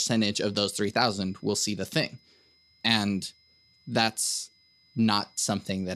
of those 3,000 will see the thing. And that's not something